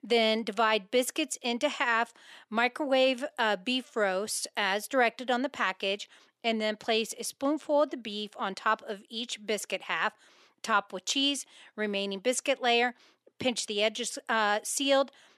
then divide biscuits into half, microwave uh, beef roast as directed on the package, and then place a spoonful of the beef on top of each biscuit half. Top with cheese, remaining biscuit layer, pinch the edges uh, sealed,